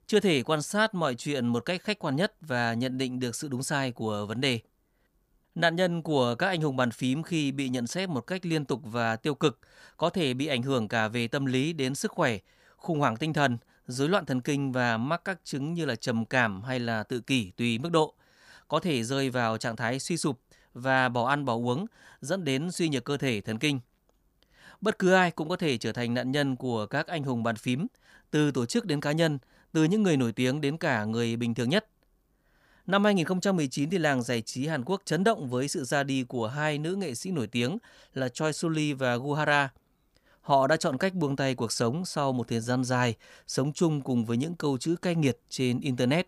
chưa thể quan sát mọi chuyện một cách khách quan nhất và nhận định được sự đúng sai của vấn đề. Nạn nhân của các anh hùng bàn phím khi bị nhận xét một cách liên tục và tiêu cực có thể bị ảnh hưởng cả về tâm lý đến sức khỏe, khủng hoảng tinh thần, rối loạn thần kinh và mắc các chứng như là trầm cảm hay là tự kỷ tùy mức độ, có thể rơi vào trạng thái suy sụp và bỏ ăn bỏ uống dẫn đến suy nhược cơ thể thần kinh. Bất cứ ai cũng có thể trở thành nạn nhân của các anh hùng bàn phím, từ tổ chức đến cá nhân, từ những người nổi tiếng đến cả người bình thường nhất. Năm 2019 thì làng giải trí Hàn Quốc chấn động với sự ra đi của hai nữ nghệ sĩ nổi tiếng là Choi Suli và Guhara. Họ đã chọn cách buông tay cuộc sống sau một thời gian dài sống chung cùng với những câu chữ cay nghiệt trên Internet